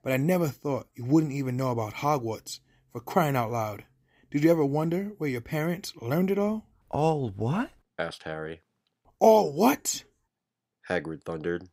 but I never thought you wouldn't even know about Hogwarts for crying out loud. Did you ever wonder where your parents learned it all? All what? asked Harry. All what? Hagrid thundered.